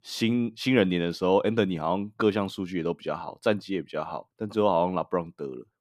新新人年的时候，Anthony 好像各项数据也都比较好，战绩也比较好，但最后好像 Labron 得